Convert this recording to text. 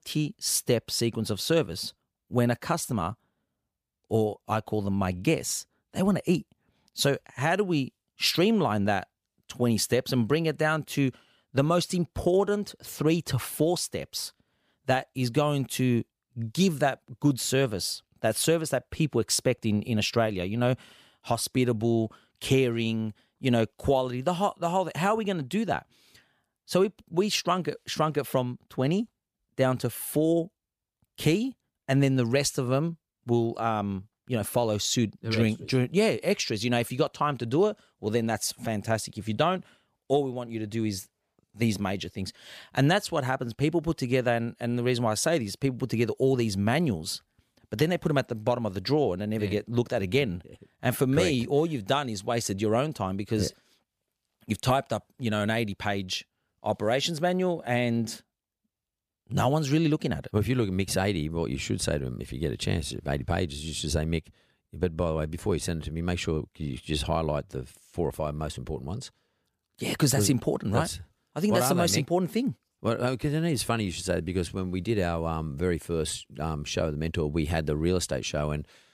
step sequence of service when a customer, or I call them my guests, they want to eat. So how do we streamline that 20 steps and bring it down to the most important 3 to 4 steps that is going to give that good service that service that people expect in, in Australia, you know, hospitable, caring, you know, quality, the ho- the whole thing. how are we going to do that? So we we shrunk it shrunk it from 20 down to four key and then the rest of them will um you know follow suit drink yeah extras you know if you got time to do it well then that's fantastic if you don't all we want you to do is these major things and that's what happens people put together and, and the reason why i say this people put together all these manuals but then they put them at the bottom of the drawer and they never yeah. get looked at again yeah. and for Correct. me all you've done is wasted your own time because yeah. you've typed up you know an 80 page operations manual and no one's really looking at it. Well, if you look at Mick's eighty, what well, you should say to him, if you get a chance, eighty pages, you should say Mick. But by the way, before you send it to me, make sure you just highlight the four or five most important ones. Yeah, because that's important, it, right? That's, I think that's the they, most Mick? important thing. Well, because I know it's funny you should say that because when we did our um, very first um, show, the mentor, we had the real estate show, and